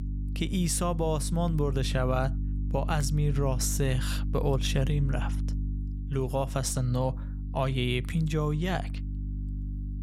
که عیسی با آسمان برده شود با عزمی راسخ به اول شریم رفت لوقا فصل نو آیه